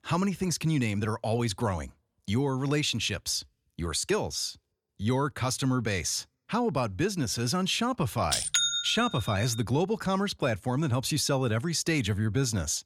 How many things can you name that are always growing? Your relationships, your skills, your customer base. How about businesses on Shopify? shopify is the global commerce platform that helps you sell at every stage of your business